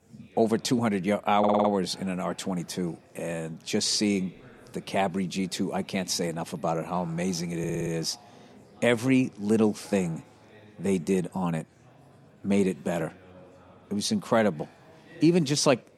over 200 hours in an R22. And just seeing the Cabri G2, I can't say enough about it how amazing it is. Every little thing they did on it made it better. It was incredible. Even just like